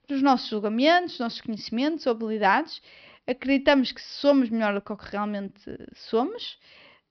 nos nossos julgamentos, nossos conhecimentos ou habilidades, Acreditamos que somos melhor do que realmente somos.